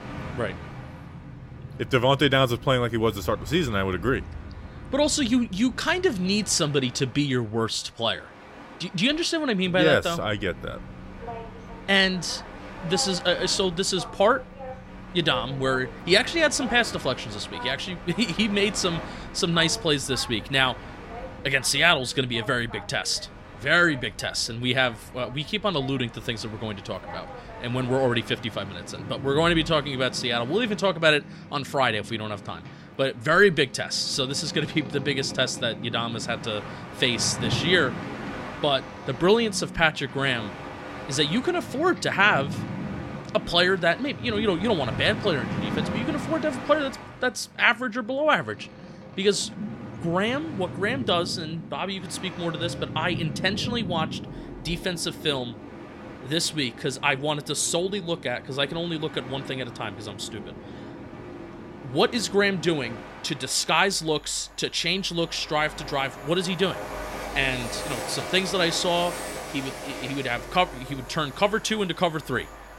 Right. If Devontae Downs is playing like he was to start of the season, I would agree. But also you you kind of need somebody to be your worst player. Do, do you understand what I mean by yes, that though? Yes, I get that. And this is uh, so this is part Yadam where he actually had some pass deflections this week. He actually he made some some nice plays this week. Now against is going to be a very big test very big tests. And we have, well, we keep on alluding to things that we're going to talk about and when we're already 55 minutes in, but we're going to be talking about Seattle. We'll even talk about it on Friday if we don't have time, but very big tests. So this is going to be the biggest test that Yadama's had to face this year. But the brilliance of Patrick Graham is that you can afford to have a player that maybe, you know, you don't, you don't want a bad player in your defense, but you can afford to have a player that's, that's average or below average because graham what graham does and bobby you could speak more to this but i intentionally watched defensive film this week because i wanted to solely look at because i can only look at one thing at a time because i'm stupid what is graham doing to disguise looks to change looks strive to drive what is he doing and you know some things that i saw he would he would have cover he would turn cover two into cover three